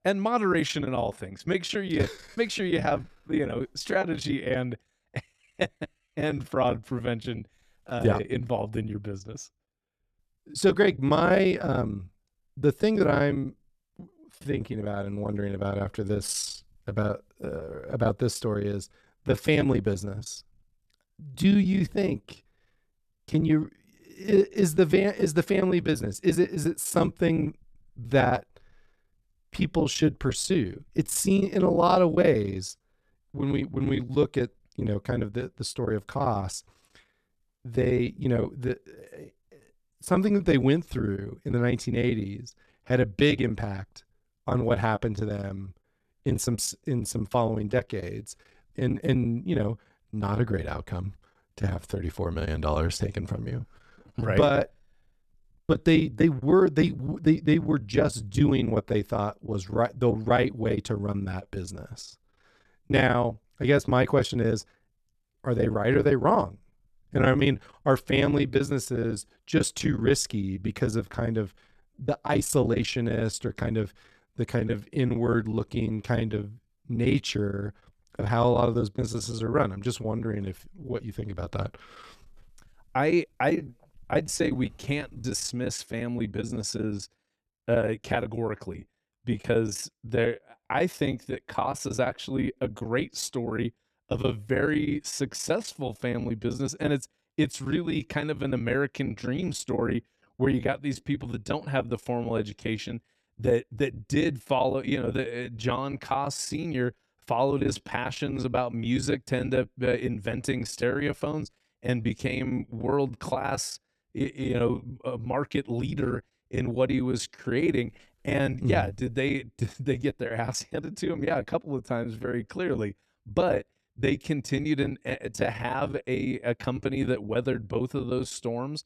and moderation in all things. Make sure you make sure you have, you know, strategy and and fraud prevention uh, yeah. involved in your business. So Greg, my um the thing that I'm thinking about and wondering about after this about uh, about this story is the family business. Do you think can you is the van, is the family business? Is it is it something that people should pursue it's seen in a lot of ways when we when we look at you know kind of the the story of costs, they you know the something that they went through in the 1980s had a big impact on what happened to them in some in some following decades and and you know not a great outcome to have 34 million dollars taken from you right but but they they were they, they they were just doing what they thought was right the right way to run that business now i guess my question is are they right or are they wrong and i mean are family businesses just too risky because of kind of the isolationist or kind of the kind of inward looking kind of nature of how a lot of those businesses are run i'm just wondering if what you think about that i i I'd say we can't dismiss family businesses uh, categorically because I think that Koss is actually a great story of a very successful family business, and it's it's really kind of an American dream story where you got these people that don't have the formal education that, that did follow. You know, the, uh, John Koss Senior followed his passions about music, tend up uh, inventing stereophones, and became world class you know a market leader in what he was creating and yeah mm-hmm. did they did they get their ass handed to him yeah a couple of times very clearly but they continued in, uh, to have a, a company that weathered both of those storms